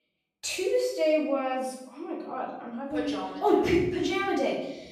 Tuesday was, oh my god, I'm having Pajama oh, day. Oh, p- pajama day.